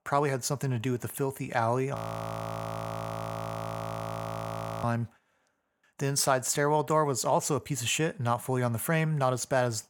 probably had something to do with the filthy alley on time. The inside stairwell door was also a piece of shit, not fully on the frame, not as bad as